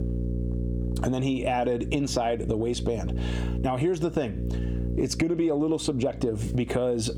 and then he added inside the waistband now here's the thing it's going to be a little subjective because